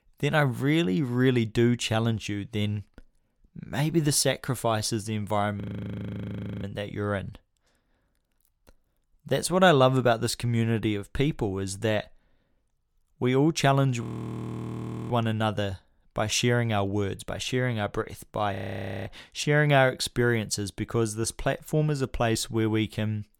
then I really, really do challenge you, then maybe the sacrifice is the environment that you're in. That's what I love about this community of people is that we all challenge one another by sharing our words by sharing our breath by sharing our experiences because this platform is a place where we can